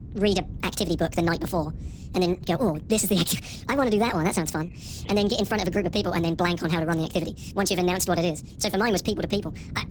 read a activity book the night before and then go, oh, this is the, act- I want to do that one. That sounds fun. And then get in front of a group of people and then blank on how to run the activity once you've announced what it is. So for mine was people to people.